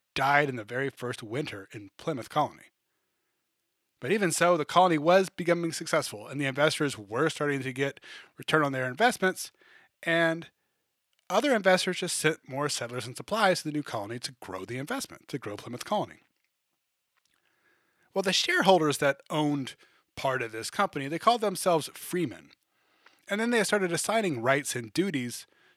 died in the very first winter in plymouth colony but even so the colony was becoming successful and the investors were starting to get return on their investments and other investors just sent more settlers and supplies to the new colony to grow the investment to grow plymouth colony well the shareholders that owned part of this company they called themselves freemen and then they started assigning rights and duties